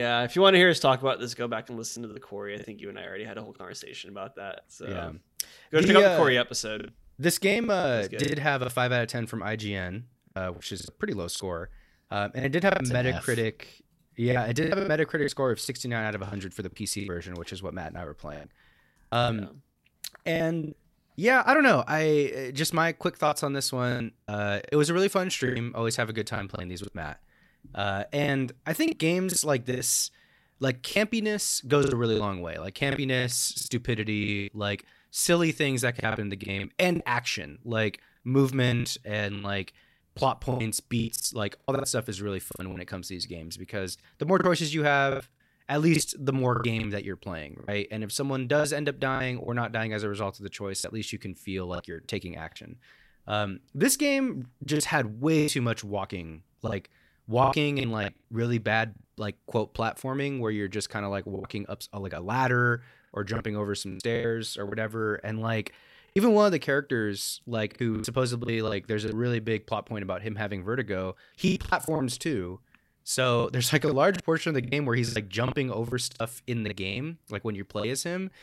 if you want to hear us talk about this go back and listen to the Corey. i think you and i already had a whole conversation about that so yeah. go the, check uh, out the Corey episode this game uh, did have a 5 out of 10 from ign uh, which is a pretty low score uh, and it did have that's a metacritic F. Yeah, it did have a Metacritic score of sixty nine out of one hundred for the PC version, which is what Matt and I were playing. Um, yeah. And yeah, I don't know. I just my quick thoughts on this one. Uh, it was a really fun stream. Always have a good time playing these with Matt. Uh, and I think games like this, like campiness, goes a really long way. Like campiness, stupidity, like silly things that can happen in the game, and action, like movement and like. Plot points, beats, like all that stuff is really fun when it comes to these games because the more choices you have, at least the more game that you're playing, right? And if someone does end up dying or not dying as a result of the choice, at least you can feel like you're taking action. Um, this game just had way too much walking, like walking and like really bad, like quote, platforming where you're just kind of like walking up like a ladder or jumping over some stairs or whatever. And like, even one of the characters, like who supposedly, like there's a really big plot point about him having vertigo, he platforms too. So there's like a large portion of the game where he's like jumping over stuff in the game, like when you play as him,